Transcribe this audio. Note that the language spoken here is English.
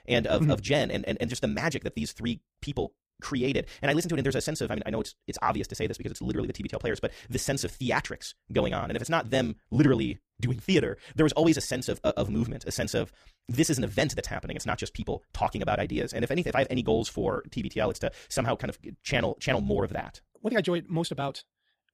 and of, mm-hmm. of Jen and and and just the magic that these three people created. And I listen to it and there's a sense of, I mean, I know it's it's obvious to say this because it's literally the tbtl players but the sense of theatrics going on and if it's not them literally doing theater there is always a sense of uh, of movement a sense of this is an event that's happening it's not just people talking about ideas and if anything, if i have any goals for tbtl it's to somehow kind of channel channel more of that one thing i enjoyed most about